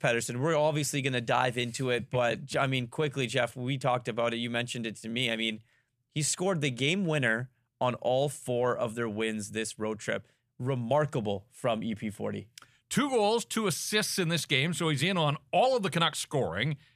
We're obviously going to dive into it, but I mean quickly, Jeff, we talked about it. You mentioned it to me. I mean, he scored the game winner on all four of their wins this road trip. Remarkable from EP40. Two goals, two assists in this game. So he's in on all of the Canucks scoring.